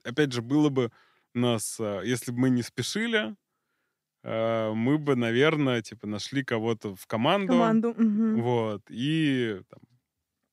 Опять же, было бы у нас, если бы мы не спешили, мы бы, наверное, типа, нашли кого-то в команду. В команду. Mm-hmm. Вот. И там,